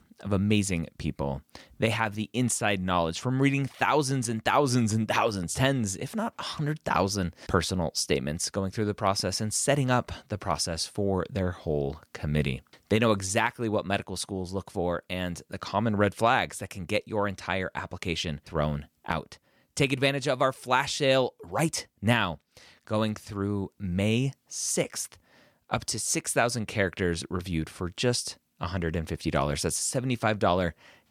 of amazing people. They have the inside knowledge from reading thousands and thousands and thousands, tens, if not 100,000 personal statements, going through the process and setting up the process for their whole committee. They know exactly what medical schools look for and the common red flags that can get your entire application thrown out. Take advantage of our flash sale right now, going through May 6th, up to 6,000 characters reviewed for just $150. That's a